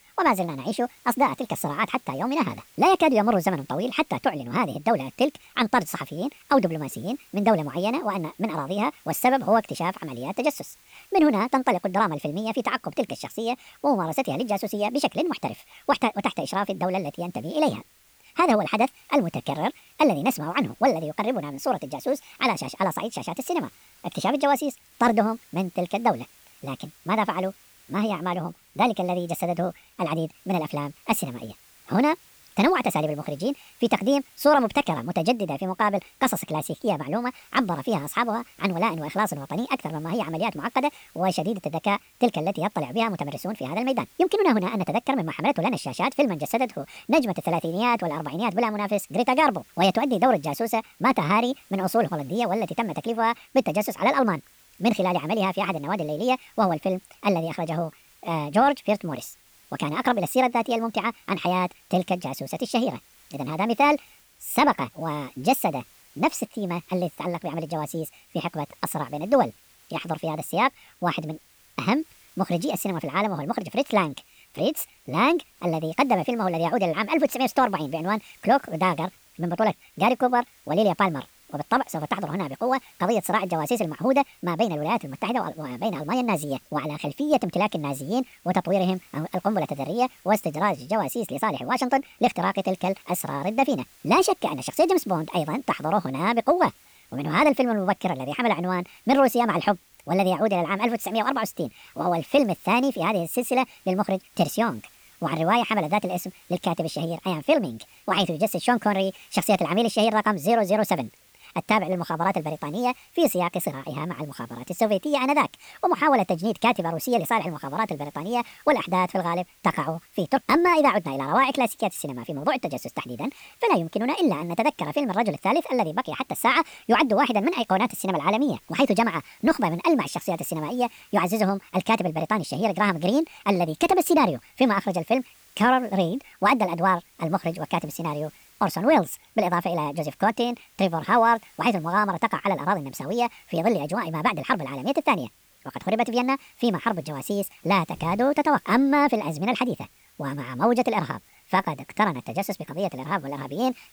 وما زلنا نعيش اصداء تلك الصراعات حتى يومنا هذا لا يكاد يمر زمن طويل حتى تعلن هذه الدولة تلك عن طرد صحفيين أو دبلوماسيين من دولة معينة وأن من أراضيها والسبب هو اكتشاف عمليات تجسس من هنا تنطلق الدراما الفيلمية في تعقب تلك الشخصية وممارستها للجاسوسية بشكل محترف وتحت إشراف الدولة التي ينتمي إليها هذا هو الحدث المتكرر الذي نسمع عنه والذي يقربنا من صوره الجاسوس على على صعيد شاشات السينما، اكتشاف الجواسيس طردهم من تلك الدوله، لكن ماذا فعلوا؟ ما هي اعمالهم؟ ذلك الذي جسدته العديد من الافلام السينمائيه، هنا تنوعت تساليب المخرجين في تقديم صوره مبتكره متجدده في مقابل قصص كلاسيكية معلومة عبر فيها أصحابها عن ولاء وإخلاص وطني أكثر مما هي عمليات معقدة وشديدة الذكاء تلك التي يطلع بها متمرسون في هذا الميدان يمكننا هنا أن نتذكر مما حملته لنا الشاشات فيلما جسدته نجمة الثلاثينيات والأربعينيات بلا منافس غريتا غاربو وهي تؤدي دور الجاسوسة ماتا هاري من أصول هولندية والتي تم تكليفها بالتجسس على الألمان من خلال عملها في أحد النوادي الليلية وهو الفيلم الذي أخرجه جورج فيرت موريس وكان أقرب إلى السيرة الذاتية الممتعة عن حياة تلك الجاسوسة الشهيرة إذا هذا مثال سبق وجسد نفس الثيمة التي تتعلق بعمل الجواسيس في حقبة أسرع بين الدول يحضر في هذا السياق واحد من أهم مخرجي السينما في العالم وهو المخرج فريتز لانك. فريتز لانك الذي قدم فيلمه الذي يعود الى العام 1946 بعنوان كلوك داغر من بطوله جاري كوبر وليليا بالمر وبالطبع سوف تحضر هنا بقوه قضيه صراع الجواسيس المعهوده ما بين الولايات المتحده وبين المانيا النازيه وعلى خلفيه امتلاك النازيين وتطويرهم القنبلة الذرية واستدراج جواسيس لصالح واشنطن لاختراق تلك الأسرار الدفينة لا شك أن الشخصية جيمس بوند أيضا تحضر هنا بقوة ومنه هذا الفيلم المبكر الذي حمل عنوان من روسيا مع الحب والذي يعود إلى العام 1964 وهو الفيلم الثاني في هذه السلسلة للمخرج تيرسيونغ وعن رواية حملت ذات الاسم للكاتب الشهير أيام فيلمينغ وحيث يجسد شون كونري شخصيه العميل الشهير رقم 007 التابع للمخابرات البريطانيه في سياق صراعها مع المخابرات السوفيتيه انذاك ومحاوله تجنيد كاتبه روسيه لصالح المخابرات البريطانيه والاحداث في الغالب تقع في تركيا اما اذا عدنا الى روائع كلاسيكيات السينما في موضوع التجسس تحديدا فلا يمكننا إلا أن نتذكر فيلم الرجل الثالث الذي بقي حتى الساعة يعد واحدا من أيقونات السينما العالمية وحيث جمع نخبة من ألمع الشخصيات السينمائية يعززهم الكاتب البريطاني الشهير جراهام جرين الذي كتب السيناريو فيما أخرج الفيلم كارل ريد وأدى الأدوار المخرج وكاتب السيناريو أورسون ويلز بالإضافة إلى جوزيف كوتين تريفور هاوارد وحيث المغامرة تقع على الأراضي النمساوية في ظل أجواء ما بعد الحرب العالمية الثانية وقد خربت فيينا فيما حرب الجواسيس لا تكاد تتوقع أما في الأزمنة الحديثة ومع موجة الإرهاب فقد اقترن التجسس بقضية الإرهاب والإرهابيين